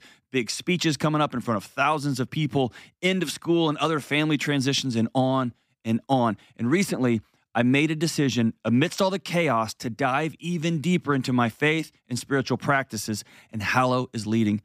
big speeches coming up in front of thousands of people, end of school and other family transitions, and on and on. And recently, I made a decision amidst all the chaos to dive even deeper into my faith and spiritual practices, and Hallow is leading